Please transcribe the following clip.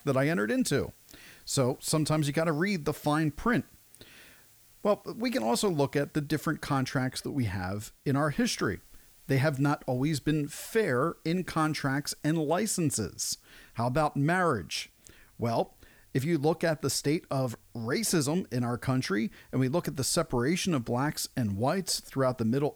that i entered into so sometimes you gotta read the fine print well we can also look at the different contracts that we have in our history they have not always been fair in contracts and licenses how about marriage well if you look at the state of racism in our country and we look at the separation of blacks and whites throughout the middle